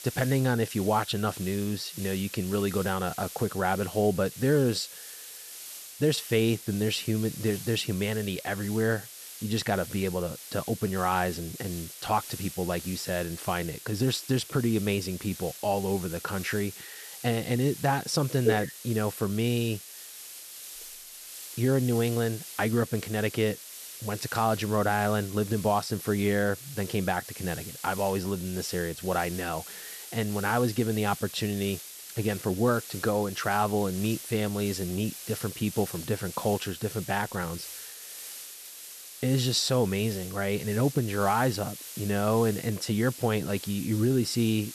Depending on if you watch enough news, you know, you can really go down a, a quick rabbit hole. But there's there's faith and there's human there's, there's humanity everywhere. You just got to be able to, to open your eyes and and talk to people like you said and find it because there's there's pretty amazing people all over the country, and, and it, that's something that you know for me. You're in New England. I grew up in Connecticut, went to college in Rhode Island, lived in Boston for a year, then came back to Connecticut. I've always lived in this area. It's what I know, and when I was given the opportunity again for work to go and travel and meet families and meet different people from different cultures, different backgrounds. It is just so amazing right and it opens your eyes up you know and and to your point like you, you really see